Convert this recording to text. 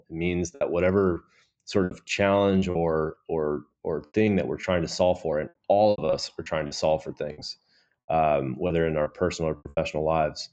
it means that whatever, Sort of challenge or or or thing that we're trying to solve for, and all of us are trying to solve for things, um, whether in our personal or professional lives.